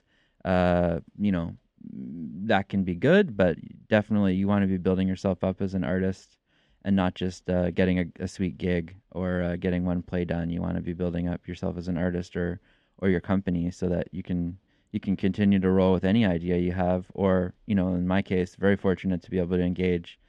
uh, you know that can be good. But definitely, you want to be building yourself up as an artist, and not just uh, getting a, a sweet gig or uh, getting one play done. You want to be building up yourself as an artist or, or your company so that you can you can continue to roll with any idea you have. Or you know, in my case, very fortunate to be able to engage